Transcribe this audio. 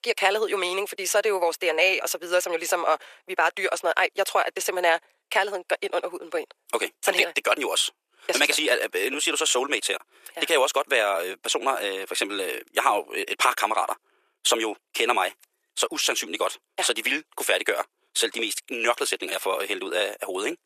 giver kærlighed jo mening, fordi så er det jo vores DNA og så videre, som jo ligesom, og vi er bare dyr og sådan noget. Ej, jeg tror, at det simpelthen er kærligheden går ind under huden på en. Okay, Sådan det, her. det gør den jo også. Jeg synes, Men man kan jeg. sige, at nu siger du så soulmates her. Ja. Det kan jo også godt være personer, for eksempel, jeg har jo et par kammerater, som jo kender mig så usandsynligt godt, ja. så de ville kunne færdiggøre selv de mest nørklede sætninger, jeg får hældt ud af hovedet, ikke?